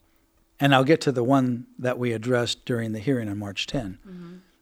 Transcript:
and I'll get to the one that we addressed during the hearing on March 10.